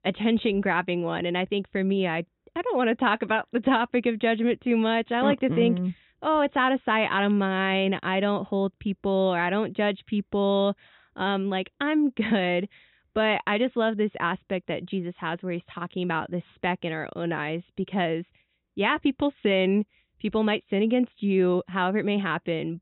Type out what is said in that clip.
attention grabbing one. And I think for me, I I don't want to talk about the topic of judgment too much. I Mm-mm. like to think, oh, it's out of sight, out of mind. I don't hold people or I don't judge people. Um, like I'm good, but I just love this aspect that Jesus has, where He's talking about this speck in our own eyes. Because, yeah, people sin. People might sin against you, however it may happen,